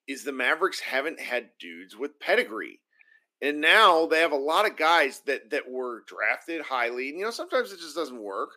is the Mavericks haven't had dudes with pedigree. And now they have a lot of guys that, that were drafted highly. And, you know, sometimes it just doesn't work.